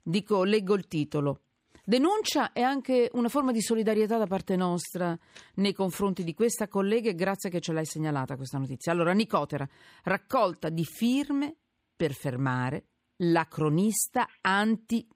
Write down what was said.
Dico, leggo il titolo. Denuncia è anche una forma di solidarietà da parte nostra nei confronti di questa collega e grazie che ce l'hai segnalata questa notizia. Allora, Nicotera, raccolta di firme per fermare la cronista